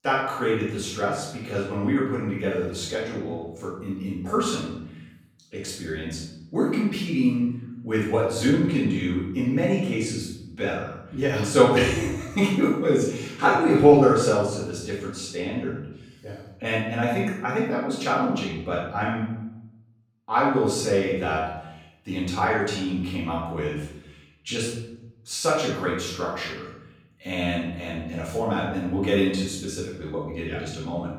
that created the stress because when we were putting together the schedule for in in person experience we're competing with what Zoom can do, in many cases, better. Yeah. And so it was. How do we hold ourselves to this different standard? Yeah. And and I think I think that was challenging. But I'm, I will say that the entire team came up with just such a great structure and and and a format. And we'll get into specifically what we did yeah. in just a moment.